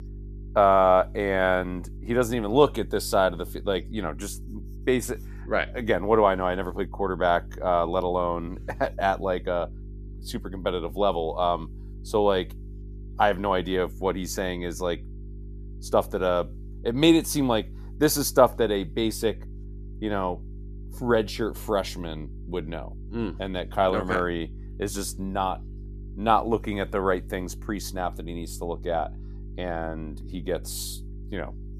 Uh and he doesn't even look at this side of the like, you know, just basic right again, what do I know? I never played quarterback, uh, let alone at, at like a super competitive level. Um, so like I have no idea of what he's saying is like stuff that uh it made it seem like this is stuff that a basic, you know, redshirt shirt freshman would know. Mm. And that Kyler okay. Murray is just not not looking at the right things pre-snap that he needs to look at. And he gets, you know,